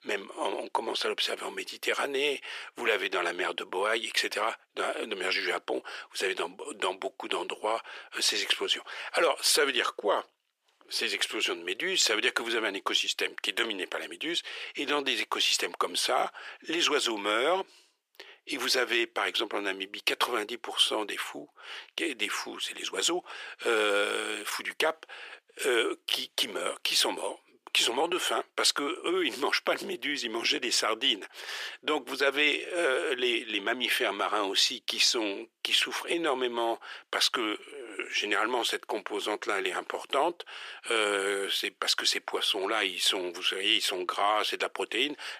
même, on, on commence à l'observer en Méditerranée, vous l'avez dans la mer de Bohai, etc., dans la mer du Japon, vous avez dans, dans beaucoup d'endroits euh, ces explosions. Alors, ça veut dire quoi ces explosions de méduses, ça veut dire que vous avez un écosystème qui est dominé par la méduse et dans des écosystèmes comme ça, les oiseaux meurent et vous avez par exemple en Namibie, 90% des fous, des fous c'est les oiseaux euh, fous du Cap euh, qui, qui meurent, qui sont morts, qui sont morts de faim parce que eux ils mangent pas de méduse ils mangeaient des sardines. Donc vous avez euh, les, les mammifères marins aussi qui sont qui souffrent énormément parce que euh, généralement cette composante-là elle est importante. Euh, c'est parce que ces poissons-là ils sont vous savez ils sont gras c'est de la protéine,